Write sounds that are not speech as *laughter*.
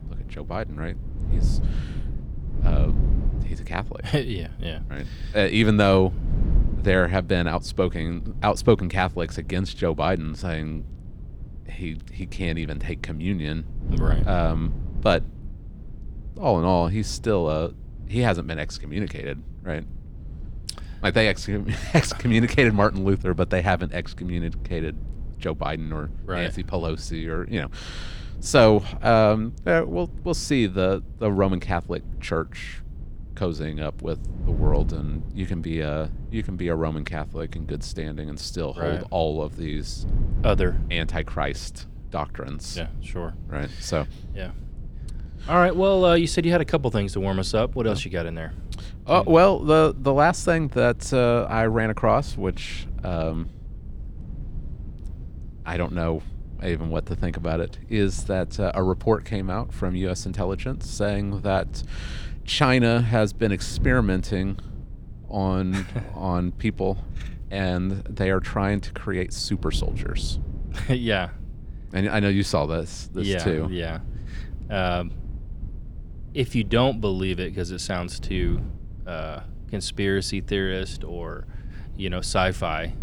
look at Joe Biden right. He's uh, he's a Catholic. *laughs* yeah, yeah. Right. Uh, even though there have been outspoken outspoken Catholics against Joe Biden saying he he can't even take communion. Right. Um, but. All in all, he's still a. He hasn't been excommunicated, right? Like they excommunicated Martin Luther, but they haven't excommunicated Joe Biden or right. Nancy Pelosi, or you know. So um we'll we'll see the the Roman Catholic Church cozying up with the world, and you can be a you can be a Roman Catholic in good standing and still hold right. all of these other Antichrist doctrines. Yeah, sure. Right. So yeah. All right. Well, uh, you said you had a couple things to warm us up. What yeah. else you got in there? Uh, well, the, the last thing that uh, I ran across, which um, I don't know even what to think about it, is that uh, a report came out from U.S. intelligence saying that China has been experimenting on, *laughs* on people and they are trying to create super soldiers. *laughs* yeah. And I know you saw this, this yeah, too. Yeah. Yeah. Um, if you don't believe it because it sounds too uh, conspiracy theorist or you know sci-fi,